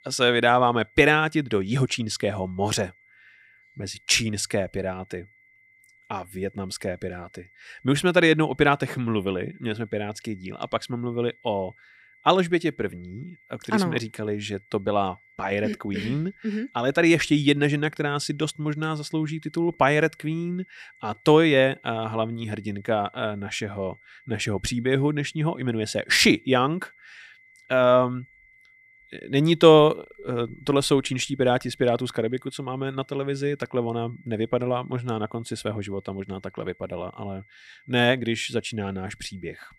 se vydáváme pirátit do Jihočínského moře. Mezi čínské piráty a vietnamské piráty. My už jsme tady jednou o pirátech mluvili, měli jsme pirátský díl, a pak jsme mluvili o Aležběť je první, o které jsme říkali, že to byla Pirate Queen, mm-hmm. ale je tady ještě jedna žena, která si dost možná zaslouží titul Pirate Queen, a to je uh, hlavní hrdinka uh, našeho, našeho příběhu dnešního, jmenuje se Shi Young. Um, není to, uh, tohle jsou čínští piráti z Pirátů z Karibiku, co máme na televizi, takhle ona nevypadala, možná na konci svého života, možná takhle vypadala, ale ne, když začíná náš příběh.